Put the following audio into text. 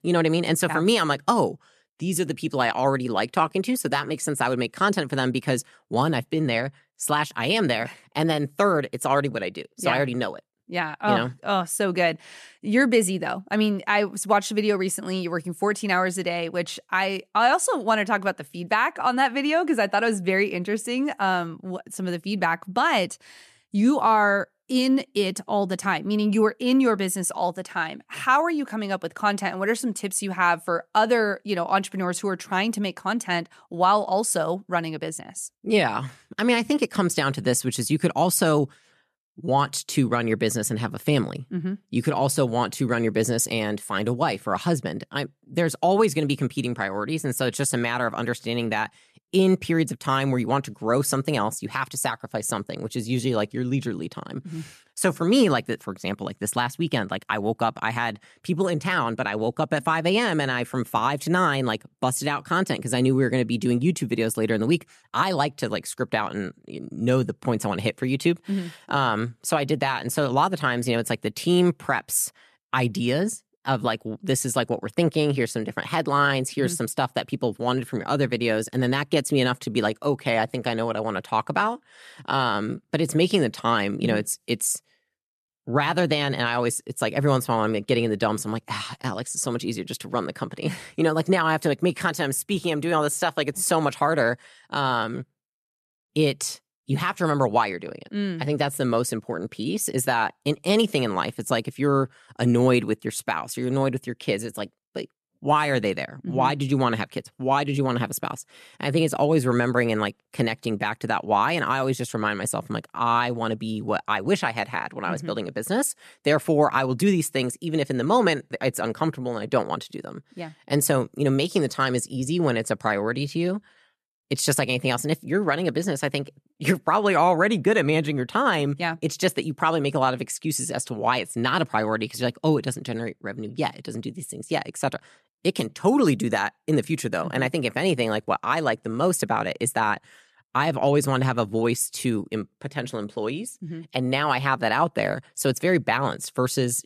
you know what i mean and so yeah. for me i'm like oh these are the people i already like talking to so that makes sense i would make content for them because one i've been there slash i am there and then third it's already what i do so yeah. i already know it yeah. Oh, you know? oh, so good. You're busy though. I mean, I watched a video recently. You're working 14 hours a day, which I I also want to talk about the feedback on that video because I thought it was very interesting. Um, what, some of the feedback, but you are in it all the time, meaning you are in your business all the time. How are you coming up with content? and What are some tips you have for other you know entrepreneurs who are trying to make content while also running a business? Yeah. I mean, I think it comes down to this, which is you could also Want to run your business and have a family. Mm-hmm. You could also want to run your business and find a wife or a husband. I, there's always going to be competing priorities. And so it's just a matter of understanding that. In periods of time where you want to grow something else, you have to sacrifice something, which is usually like your leisurely time. Mm-hmm. So for me, like the, for example, like this last weekend, like I woke up, I had people in town, but I woke up at five a.m. and I from five to nine, like busted out content because I knew we were going to be doing YouTube videos later in the week. I like to like script out and you know the points I want to hit for YouTube. Mm-hmm. Um, so I did that, and so a lot of the times, you know, it's like the team preps ideas. Of like this is like what we're thinking. Here's some different headlines. Here's mm-hmm. some stuff that people have wanted from your other videos, and then that gets me enough to be like, okay, I think I know what I want to talk about. Um, but it's making the time. You know, it's it's rather than and I always it's like every once in a while I'm like getting in the dumps. I'm like, ah, Alex, it's so much easier just to run the company. You know, like now I have to like make content. I'm speaking. I'm doing all this stuff. Like it's so much harder. Um, It. You have to remember why you're doing it. Mm. I think that's the most important piece is that in anything in life it's like if you're annoyed with your spouse or you're annoyed with your kids it's like like why are they there? Mm-hmm. Why did you want to have kids? Why did you want to have a spouse? And I think it's always remembering and like connecting back to that why and I always just remind myself I'm like I want to be what I wish I had had when I was mm-hmm. building a business. Therefore, I will do these things even if in the moment it's uncomfortable and I don't want to do them. Yeah. And so, you know, making the time is easy when it's a priority to you. It's just like anything else. And if you're running a business, I think you're probably already good at managing your time. Yeah. It's just that you probably make a lot of excuses as to why it's not a priority because you're like, oh, it doesn't generate revenue yet. It doesn't do these things yet, et cetera. It can totally do that in the future, though. Mm-hmm. And I think, if anything, like what I like the most about it is that. I have always wanted to have a voice to potential employees, mm-hmm. and now I have that out there. So it's very balanced. Versus,